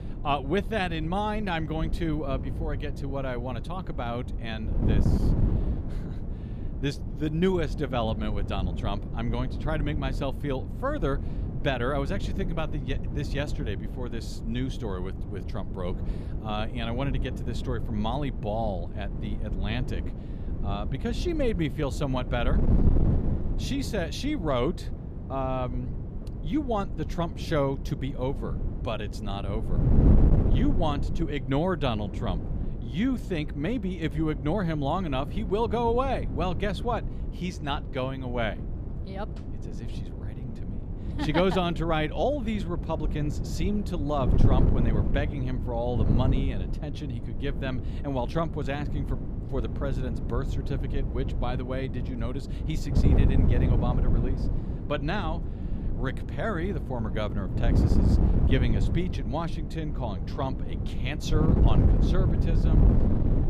Uh, with that in mind, I'm going to uh, before I get to what I want to talk about and this. this the newest development with donald trump i'm going to try to make myself feel further better i was actually thinking about the, this yesterday before this new story with, with trump broke uh, and i wanted to get to this story from molly ball at the atlantic uh, because she made me feel somewhat better she said she wrote um, you want the trump show to be over but it's not over you want to ignore donald trump you think maybe if you ignore him long enough he will go away. Well, guess what? He's not going away. Yep. It's as if she's writing to me. She goes on to write all these republicans seemed to love Trump when they were begging him for all the money and attention he could give them. And while Trump was asking for for the president's birth certificate, which by the way, did you notice he succeeded in getting Obama to release? But now Rick Perry, the former governor of Texas, is giving a speech in Washington calling Trump a cancer on conservatism.